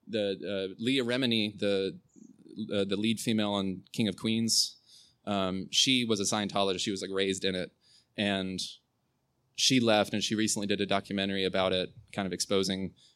The uh, Leah Remini, the uh, the lead female on king of queens um, she was a scientologist she was like raised in it and she left and she recently did a documentary about it kind of exposing